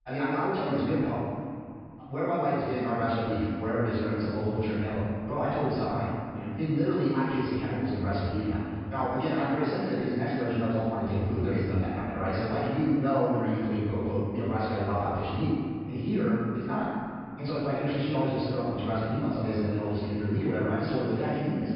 i mean i mean i will tell you this we haven't talked where my wife is getting our grass fed beef wherever it is here in some local butcher in tampa bro i told her to stop buying it Mm-hmm. I mean, literally, I taste the chemicals in the grass-fed beef now. Yeah. Now, again, I'm very sensitive because in Mexico, as you know, it's all formed to table food. There is none of that down there, right? So it's like you know when you're eating clean, quote unquote, you know, grass-fed and wild-caught fish and meat. And here it's not. And so it's like, you know, because she always will simmer up a bunch of grass-fed beef on Sundays and then, you know, we'll just eat it through the week or whatever. And I just told her the other day, I can't eat this.